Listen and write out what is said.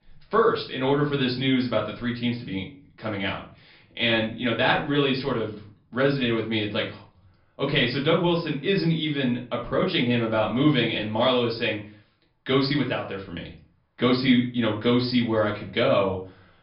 first in order for this news about the three teams to be coming out. And, you know, that really sort of resonated with me. It's like, okay, so Doug Wilson isn't even approaching him about moving, and Marlo is saying, go see what's out there for me. Go see, you know, go see where I could go.